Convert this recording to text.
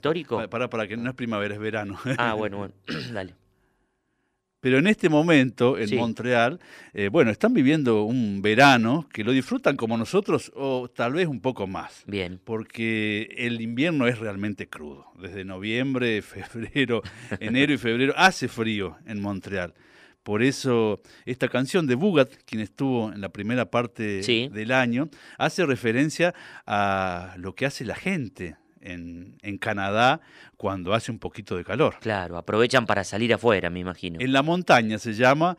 Para, para, para, que no es primavera, es verano. Ah, bueno, bueno, dale. Pero en este momento, en sí. Montreal, eh, bueno, están viviendo un verano que lo disfrutan como nosotros o tal vez un poco más. Bien. Porque el invierno es realmente crudo. Desde noviembre, febrero, enero y febrero hace frío en Montreal. Por eso esta canción de Bugat, quien estuvo en la primera parte sí. del año, hace referencia a lo que hace la gente en, en Canadá cuando hace un poquito de calor. Claro, aprovechan para salir afuera, me imagino. En la montaña se llama